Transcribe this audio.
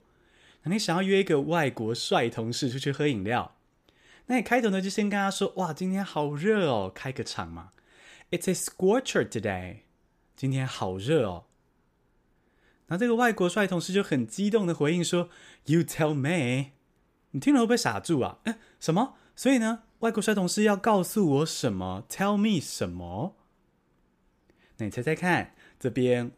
，那你想要约一个外国帅同事出去喝饮料，那你开头呢就先跟他说：“哇，今天好热哦，开个场嘛。” It's a s u a r c h i r t today，今天好热哦。那这个外国帅同事就很激动的回应说：“You tell me。”你听了会不会傻住啊？什么？所以呢，外国帅同事要告诉我什么？Tell me 什么？你猜猜看，这边